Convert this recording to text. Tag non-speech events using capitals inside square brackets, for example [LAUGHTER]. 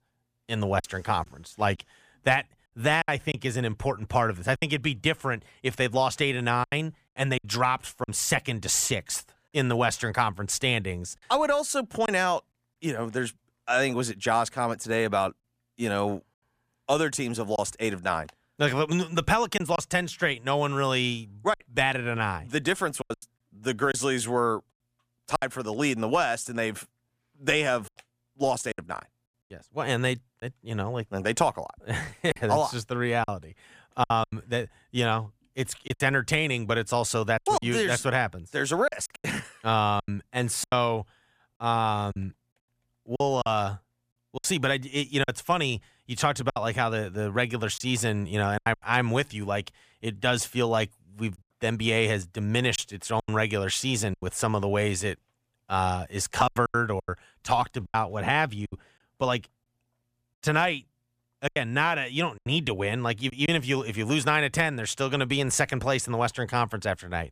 in the Western Conference. Like that that I think is an important part of this. I think it'd be different if they'd lost eight of nine and they dropped from second to sixth in the Western Conference standings. I would also point out, you know, there's I think was it Jaws' comment today about you know other teams have lost eight of nine. Like, the Pelicans lost ten straight. No one really right. batted an eye. The difference was the Grizzlies were tied for the lead in the West, and they've they have lost eight of nine. Yes, well, and they, they you know, like and they talk a lot. [LAUGHS] yeah, that's a lot. just the reality. Um, that you know, it's it's entertaining, but it's also that's well, what you. That's what happens. There's a risk. [LAUGHS] um, and so, um, we'll uh, we'll see. But I, it, you know, it's funny. You talked about like how the, the regular season, you know, and I'm I'm with you. Like it does feel like we the NBA has diminished its own regular season with some of the ways it uh, is covered or talked about, what have you but like tonight again not a you don't need to win like you, even if you if you lose 9 to 10 they're still going to be in second place in the western conference after night